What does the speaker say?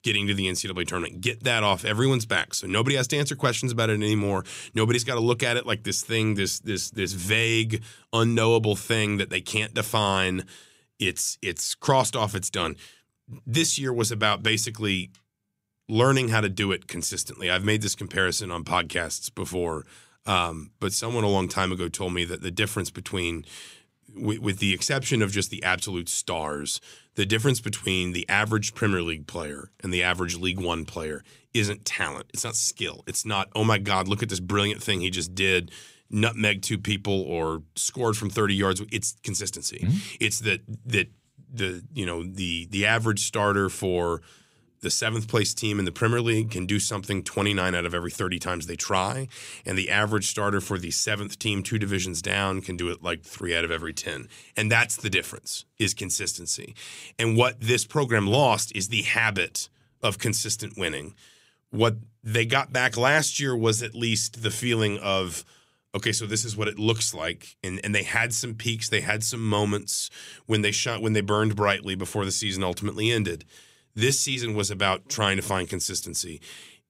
getting to the NCAA tournament. Get that off everyone's back, so nobody has to answer questions about it anymore. Nobody's got to look at it like this thing, this this this vague, unknowable thing that they can't define. It's it's crossed off. It's done. This year was about basically learning how to do it consistently. I've made this comparison on podcasts before, um, but someone a long time ago told me that the difference between, with the exception of just the absolute stars, the difference between the average Premier League player and the average League One player isn't talent. It's not skill. It's not oh my god, look at this brilliant thing he just did. Nutmeg two people or scored from thirty yards, it's consistency. Mm-hmm. It's that that the you know the the average starter for the seventh place team in the Premier League can do something twenty nine out of every thirty times they try, and the average starter for the seventh team, two divisions down can do it like three out of every ten, and that's the difference is consistency. and what this program lost is the habit of consistent winning. What they got back last year was at least the feeling of Okay, so this is what it looks like, and and they had some peaks, they had some moments when they shot, when they burned brightly before the season ultimately ended. This season was about trying to find consistency.